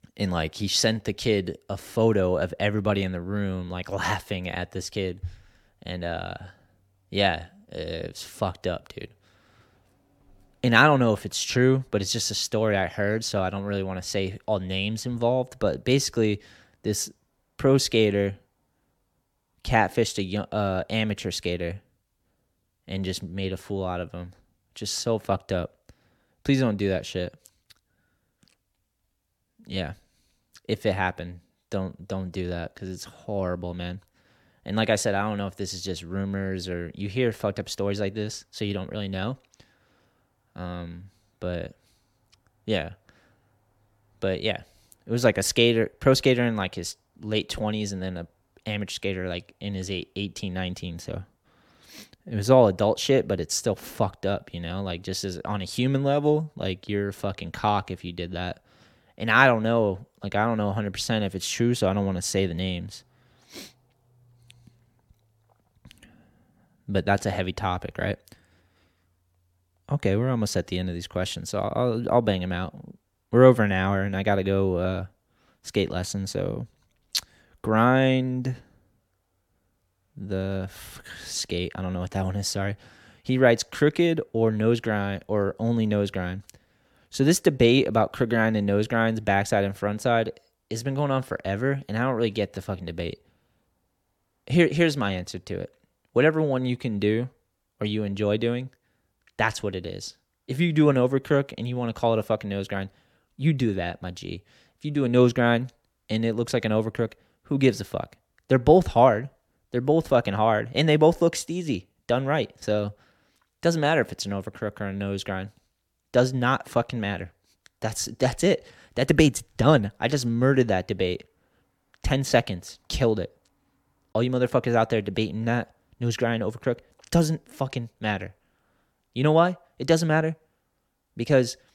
and like he sent the kid a photo of everybody in the room like laughing at this kid and uh yeah it's fucked up dude and i don't know if it's true but it's just a story i heard so i don't really want to say all names involved but basically this pro skater catfished a young, uh amateur skater and just made a fool out of him just so fucked up please don't do that shit yeah if it happened don't don't do that cuz it's horrible man and like i said i don't know if this is just rumors or you hear fucked up stories like this so you don't really know um, but yeah but yeah it was like a skater pro skater in like his late 20s and then a amateur skater like in his 1819 so it was all adult shit but it's still fucked up you know like just as on a human level like you're a fucking cock if you did that and i don't know like i don't know 100% if it's true so i don't want to say the names But that's a heavy topic, right? Okay, we're almost at the end of these questions, so I'll, I'll bang them out. We're over an hour, and I got to go uh, skate lesson. So, grind the f- skate. I don't know what that one is. Sorry. He writes crooked or nose grind or only nose grind. So, this debate about crooked grind and nose grinds, backside and front side, has been going on forever, and I don't really get the fucking debate. Here, here's my answer to it whatever one you can do or you enjoy doing that's what it is if you do an overcook and you want to call it a fucking nose grind you do that my g if you do a nose grind and it looks like an overcook who gives a fuck they're both hard they're both fucking hard and they both look steezy, done right so it doesn't matter if it's an overcook or a nose grind does not fucking matter that's that's it that debate's done i just murdered that debate 10 seconds killed it all you motherfuckers out there debating that nose grind over crook doesn't fucking matter. You know why? It doesn't matter because